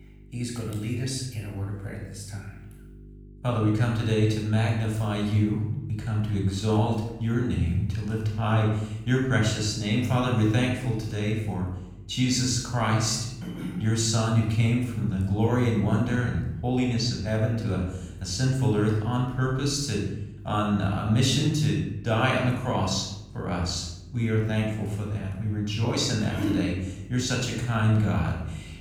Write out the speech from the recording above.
he's going to lead us in a word of prayer this time father we come today to magnify you we come to exalt your name to lift high your precious name father we're thankful today for jesus christ your son who came from the glory and wonder and holiness of heaven to a, a sinful earth on purpose to on a mission to die on the cross for us we are thankful for that. We rejoice in that today. You're such a kind God.